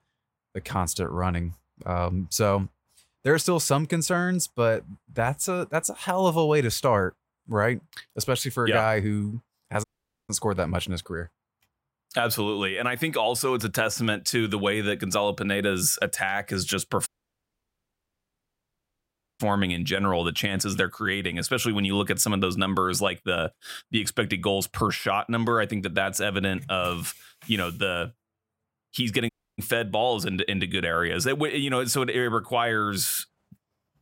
the constant running. Um So there are still some concerns, but that's a that's a hell of a way to start, right? Especially for a yeah. guy who hasn't scored that much in his career. Absolutely, and I think also it's a testament to the way that Gonzalo Pineda's attack is just performing in general. The chances they're creating, especially when you look at some of those numbers like the the expected goals per shot number. I think that that's evident of you know the he's getting fed balls into, into good areas. It, you know, so it, it requires